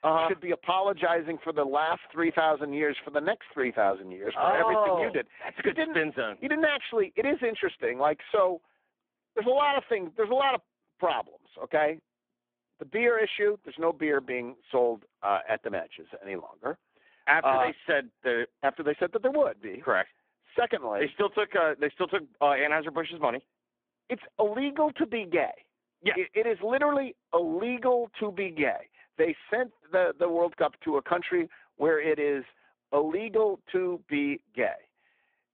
should be apologizing for the last three thousand years, for the next three thousand years, for oh, everything you did. That's he a good spin zone. He didn't actually. It is interesting. Like so, there's a lot of things. There's a lot of problems. Okay, the beer issue. There's no beer being sold uh, at the matches any longer. After uh, they said that, it, after they said that there would be correct. Secondly, they still took. Uh, they still took uh, Anheuser Bush's money. It's illegal to be gay. Yeah. it is literally illegal to be gay they sent the, the world cup to a country where it is illegal to be gay